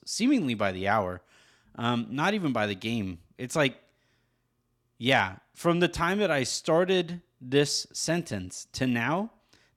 seemingly by the hour, um, not even by the game. It's like, yeah, from the time that I started this sentence to now,